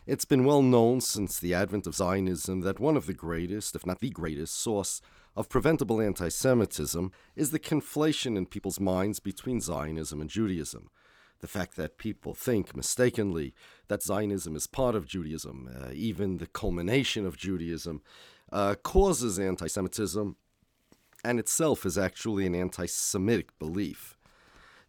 It's been well known since the advent of Zionism that one of the greatest, if not the greatest, source of preventable anti-semitism is the conflation in people's minds between zionism and judaism. the fact that people think, mistakenly, that zionism is part of judaism, uh, even the culmination of judaism, uh, causes anti-semitism and itself is actually an anti-semitic belief.